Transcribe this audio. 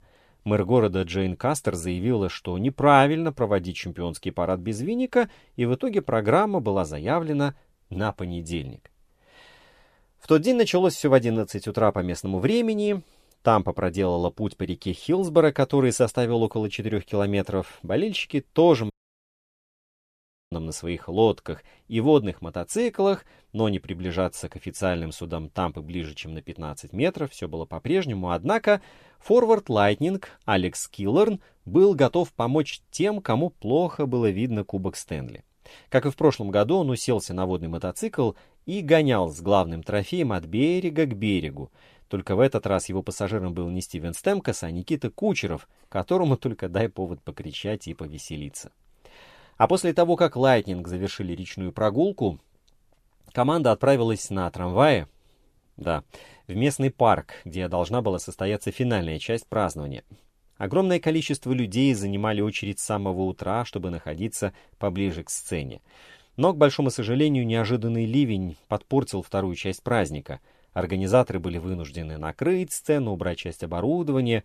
Мэр города Джейн Кастер заявила, что неправильно проводить чемпионский парад без виника, и в итоге программа была заявлена на понедельник. В тот день началось все в 11 утра по местному времени. Тампа проделала путь по реке Хилсборо, который составил около 4 километров. Болельщики тоже могли чемпионам на своих лодках и водных мотоциклах, но не приближаться к официальным судам Тампы ближе, чем на 15 метров, все было по-прежнему. Однако форвард Лайтнинг Алекс Киллерн был готов помочь тем, кому плохо было видно кубок Стэнли. Как и в прошлом году, он уселся на водный мотоцикл и гонял с главным трофеем от берега к берегу. Только в этот раз его пассажиром был не Стивен Стемкос, а Никита Кучеров, которому только дай повод покричать и повеселиться. А после того, как Лайтнинг завершили речную прогулку, команда отправилась на трамвае да, в местный парк, где должна была состояться финальная часть празднования. Огромное количество людей занимали очередь с самого утра, чтобы находиться поближе к сцене. Но, к большому сожалению, неожиданный ливень подпортил вторую часть праздника – Организаторы были вынуждены накрыть сцену, убрать часть оборудования,